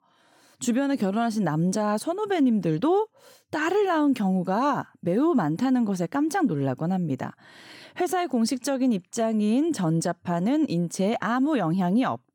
주변에 결혼하신 남자 선후배님들도 딸을 낳은 경우가 매우 많다는 것에 깜짝 놀라곤 합니다. 회사의 공식적인 입장인 전자파는 인체에 아무 영향이